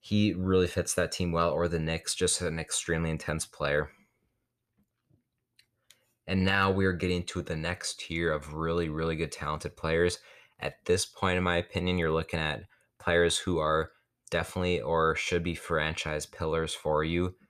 He really fits that team well, or the Knicks. Just an extremely intense player. And now we're getting to the next tier of really, really good talented players. At this point, in my opinion, you're looking at players who are definitely or should be franchise pillars for you,